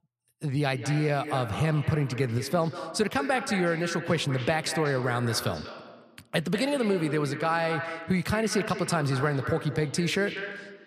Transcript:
the idea of him putting together this film so to come back to your initial question the backstory around this film at the beginning of the movie, there was a guy who you kind of see a couple of times. He's wearing the Porky Pig t shirt.